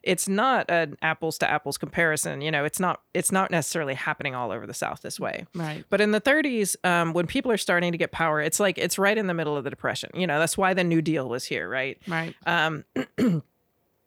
it's not an apples to apples comparison you know it's not it's not necessarily happening all over the south this way right but in the 30s um, when people are starting to get power it's like it's right in the middle of the depression you know that's why the new deal was here right right um,